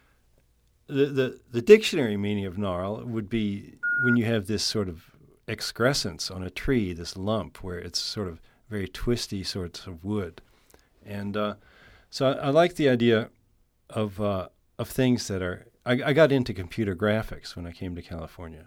the the, the dictionary meaning of gnarl would be when you have this sort of excrescence on a tree this lump where it's sort of very twisty sorts of wood and uh, so I, I like the idea of uh, of things that are I, I got into computer graphics when i came to california